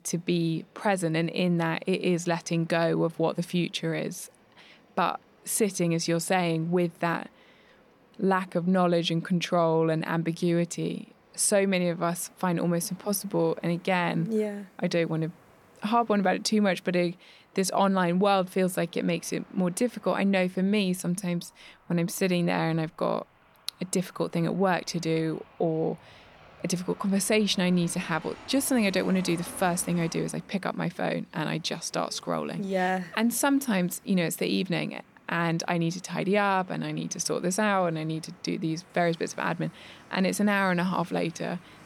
to be present and in that it is letting go of what the future is but sitting as you're saying with that lack of knowledge and control and ambiguity so many of us find it almost impossible and again yeah. i don't want to harp on about it too much but it, this online world feels like it makes it more difficult i know for me sometimes when i'm sitting there and i've got a difficult thing at work to do or a difficult conversation i need to have or just something i don't want to do the first thing i do is i pick up my phone and i just start scrolling yeah and sometimes you know it's the evening and i need to tidy up and i need to sort this out and i need to do these various bits of admin and it's an hour and a half later